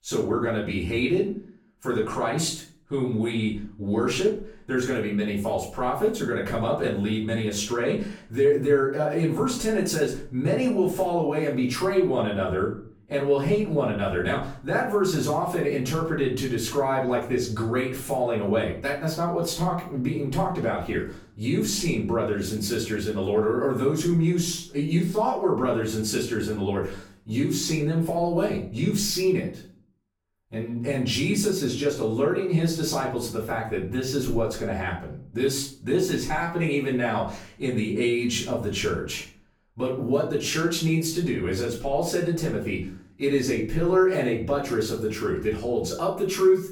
So we're gonna be hated for the Christ whom we worship. There's gonna be many false prophets who are gonna come up and lead many astray. They're, they're, uh, in verse 10, it says, Many will fall away and betray one another. And will hate one another. Now that verse is often interpreted to describe like this great falling away. That, that's not what's talking being talked about here. You've seen brothers and sisters in the Lord, or, or those whom you you thought were brothers and sisters in the Lord. You've seen them fall away. You've seen it, and and Jesus is just alerting his disciples to the fact that this is what's going to happen. This, this is happening even now in the age of the church. But what the church needs to do is, as Paul said to Timothy. It is a pillar and a buttress of the truth. It holds up the truth.